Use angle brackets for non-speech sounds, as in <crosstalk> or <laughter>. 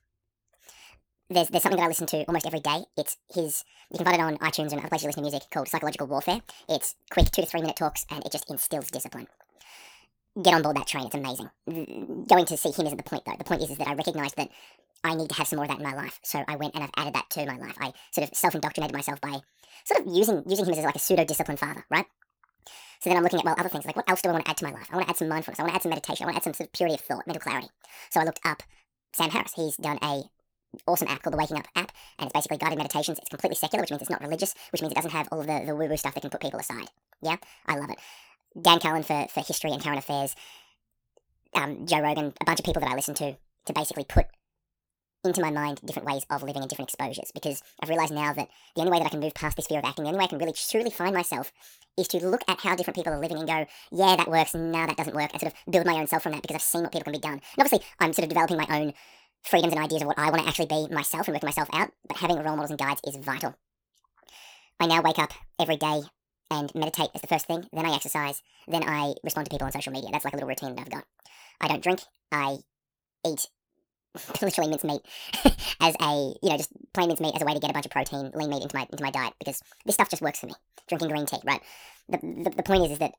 there's there's something that i listen to almost every day it's his you can find it on iTunes and other places you listen to music called Psychological Warfare. It's quick, two to three minute talks, and it just instills discipline. Get on board that train; it's amazing. The, going to see him isn't the point, though. The point is is that I recognised that I need to have some more of that in my life, so I went and I've added that to my life. I sort of self indoctrinated myself by sort of using using him as a, like a pseudo discipline father, right? so then i'm looking at well other things it's like what else do i want to add to my life i want to add some mindfulness i want to add some meditation i want to add some sort of purity of thought mental clarity so i looked up sam harris he's done a awesome app called the waking up app and it's basically guided meditations it's completely secular which means it's not religious which means it doesn't have all of the the woo woo stuff that can put people aside yeah i love it dan Cullen for for history and current affairs um, Joe Rogan, a bunch of people that I listen to to basically put into my mind different ways of living and different exposures because I've realized now that the only way that I can move past this fear of acting, the only way I can really truly find myself is to look at how different people are living and go, yeah, that works. Now nah, that doesn't work. And sort of build my own self from that because I've seen what people can be done. And obviously, I'm sort of developing my own. Freedoms and ideas of what I want to actually be myself and working myself out, but having role models and guides is vital. I now wake up every day and meditate as the first thing, then I exercise, then I respond to people on social media. That's like a little routine that I've got. I don't drink, I eat <laughs> literally minced meat <laughs> as a, you know, just plain minced meat as a way to get a bunch of protein, lean meat into my into my diet, because this stuff just works for me. Drinking green tea, right? The the, the point is is that